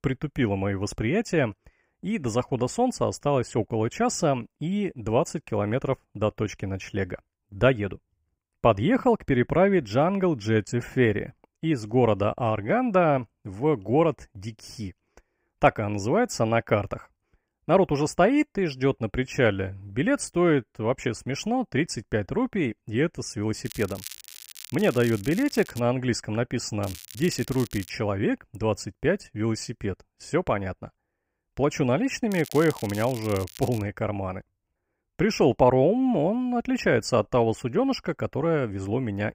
притупила мои восприятия, и до захода солнца осталось около часа и 20 километров до точки ночлега. Доеду. Подъехал к переправе Джангл Ferry. из города Арганда в город Дикхи. Так она называется на картах. Народ уже стоит и ждет на причале. Билет стоит, вообще смешно, 35 рупий, и это с велосипедом. Мне дают билетик, на английском написано 10 рупий человек, 25 велосипед. Все понятно. Плачу наличными, коих у меня уже полные карманы. Пришел паром, он отличается от того суденышка, которое везло меня